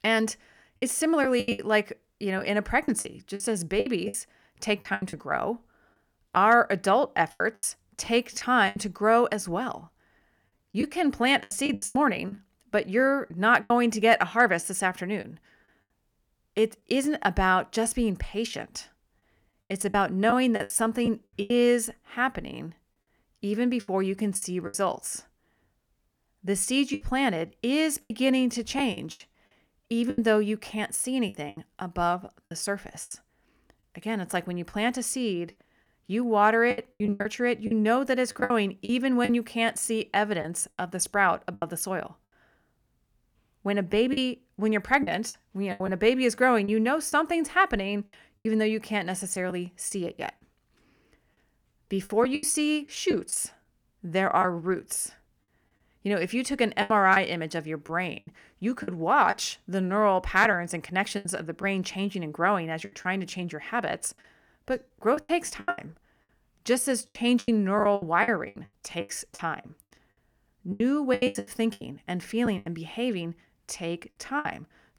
and it's similarly like you know in a pregnancy just as babies take time to grow our adult efforts take time to grow as well you can plant a seed this morning but you're not going to get a harvest this afternoon. It isn't about just being patient, it's about knowing that something is happening even before you can see results. The seed you planted is beginning to change even though you can't see anything above the surface. Again, it's like when you plant a seed, you water it, you nurture it, you know that it's growing even when you can't see evidence of the sprout above the soil when a baby when you're pregnant you know when a baby is growing you know something's happening even though you can't necessarily see it yet before you see shoots there are roots you know if you took an mri image of your brain you could watch the neural patterns and connections of the brain changing and growing as you're trying to change your habits but growth takes time just as changing neural wiring takes time new ways of thinking and feeling and behaving Take time,